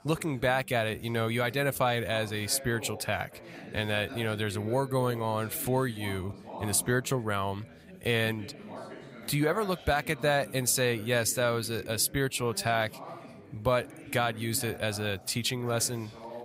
looking back at it, you know, you identify it as a spiritual attack, and that you know there's a war going on for you in the spiritual realm, and. Do you ever look back at that and say, "Yes, that was a, a spiritual attack, but God used it as a teaching lesson"?